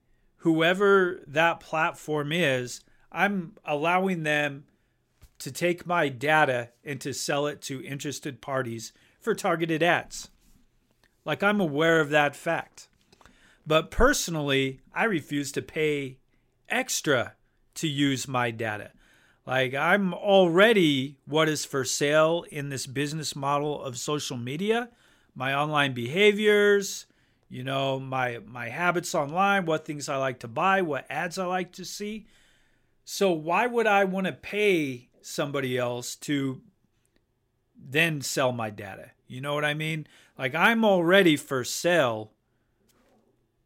whoever that platform is, I'm allowing them to take my data and to sell it to interested parties for targeted ads. Like I'm aware of that fact. But personally, I refuse to pay extra to use my data. Like I'm already what is for sale in this business model of social media, my online behaviors, you know, my my habits online, what things I like to buy, what ads I like to see. So why would I want to pay? Somebody else to then sell my data. You know what I mean? Like I'm already for sale.